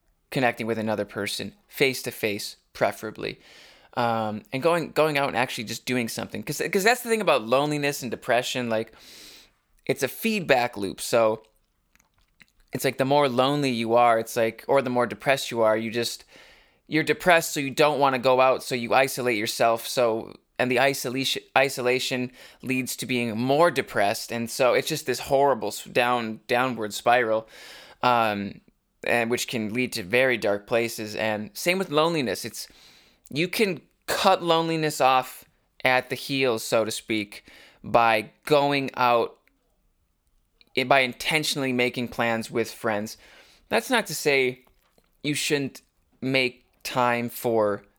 connecting with another person face to face preferably um, and going going out and actually just doing something because that's the thing about loneliness and depression like it's a feedback loop, so it's like the more lonely you are, it's like, or the more depressed you are, you just you're depressed, so you don't want to go out, so you isolate yourself, so and the isolation isolation leads to being more depressed, and so it's just this horrible down downward spiral, um, and which can lead to very dark places. And same with loneliness, it's you can cut loneliness off at the heels, so to speak, by going out by intentionally making plans with friends that's not to say you shouldn't make time for